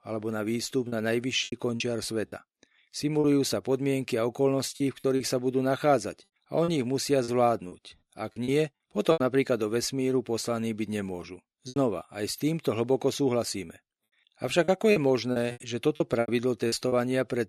alebo na výstup na najvyšší končiar sveta. Simulujú sa podmienky a okolnosti, v ktorých sa budú nachádzať a oni ich musia zvládnuť, ak nie, potom napríklad do vesmíru poslaní byť nemôžu. Znova, aj s týmto hlboko súhlasíme. Avšak ako je možné, že toto pravidlo testovania